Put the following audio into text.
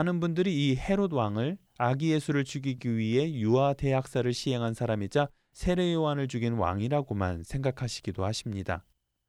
분들이 이 헤롯 왕을 아기 예수를 죽이기 위해 유아 대학사를 시행한 사람이자 세례요한을 죽인 왕이라고만 생각하시기도 하십니다.